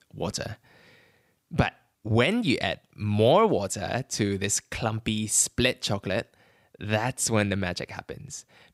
water but when you add more water to this clumpy split chocolate that's when the magic happens